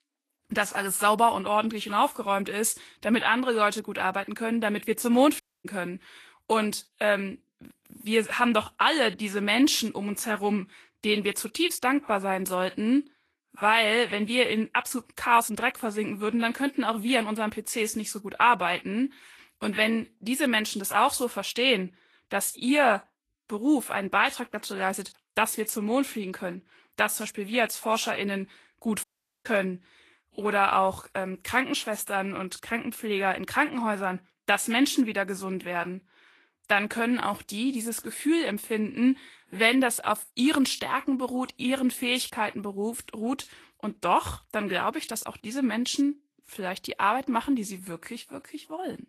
dass alles sauber und ordentlich und aufgeräumt ist, damit andere Leute gut arbeiten können, damit wir zum Mond fliegen können. Und ähm, wir haben doch alle diese Menschen um uns herum, denen wir zutiefst dankbar sein sollten. Weil, wenn wir in absoluten Chaos und Dreck versinken würden, dann könnten auch wir an unseren PCs nicht so gut arbeiten. Und wenn diese Menschen das auch so verstehen, dass ihr Beruf einen Beitrag dazu leistet, dass wir zum Mond fliegen können, dass zum Beispiel wir als ForscherInnen gut können oder auch ähm, Krankenschwestern und Krankenpfleger in Krankenhäusern, dass Menschen wieder gesund werden dann können auch die dieses Gefühl empfinden, wenn das auf ihren Stärken beruht, ihren Fähigkeiten beruht. Und doch, dann glaube ich, dass auch diese Menschen vielleicht die Arbeit machen, die sie wirklich, wirklich wollen.